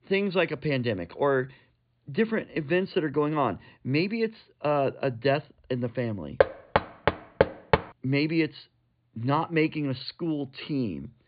things like a pandemic or different events that are going on. Maybe it's a, a death in the family, maybe it's not making a school team,